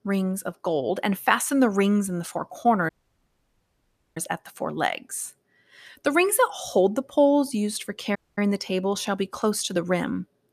rings of gold, and fasten the rings in the four corners at the four legs. The rings that hold the poles used for carrying the table shall be close to the rim.